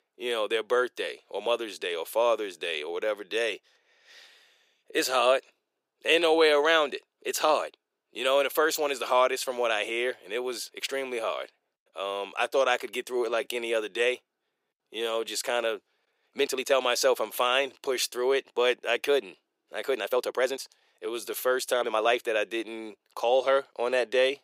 you know, their birthday or Mother's Day or Father's Day or whatever day is hard. Ain't no way around it. It's hard. You know, and the first one is the hardest from what I hear, and it was extremely hard. Um, I thought I could get through it like any other day, you know, just kind of mentally tell myself I'm fine, push through it, but I couldn't. I couldn't. I felt her presence. It was the first time in my life that I didn't call her on that day.